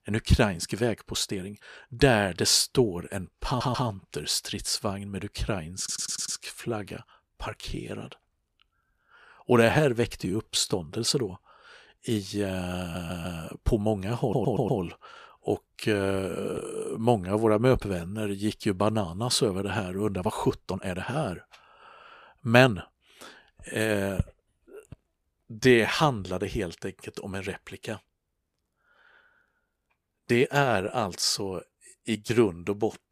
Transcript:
en ukrainsk vägpostering där det står en panterstridsvagn med ukrainsk flagga parkerad. Och det här väckte ju uppståndelse då i, på många håll och många av våra möpvänner gick ju bananas över det här och undrade vad sjutton är det här? Men eh, det handlade helt enkelt om en replika. Det är alltså i grund och